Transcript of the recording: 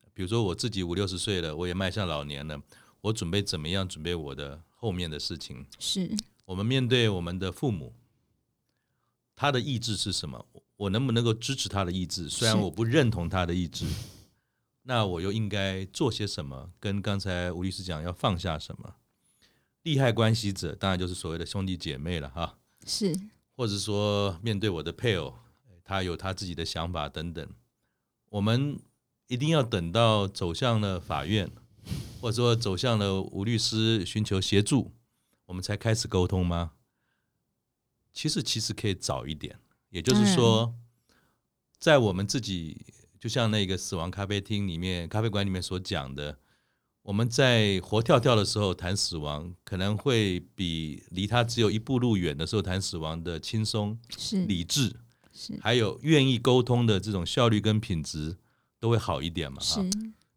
比如说我自己五六十岁了，我也迈向老年了，我准备怎么样准备我的后面的事情？是我们面对我们的父母，他的意志是什么？我能不能够支持他的意志？虽然我不认同他的意志。那我又应该做些什么？跟刚才吴律师讲要放下什么？利害关系者当然就是所谓的兄弟姐妹了，哈，是，或者说面对我的配偶，他有他自己的想法等等。我们一定要等到走向了法院，或者说走向了吴律师寻求协助，我们才开始沟通吗？其实其实可以早一点，也就是说，嗯、在我们自己。就像那个死亡咖啡厅里面咖啡馆里面所讲的，我们在活跳跳的时候谈死亡，可能会比离他只有一步路远的时候谈死亡的轻松、理智，还有愿意沟通的这种效率跟品质都会好一点嘛？哈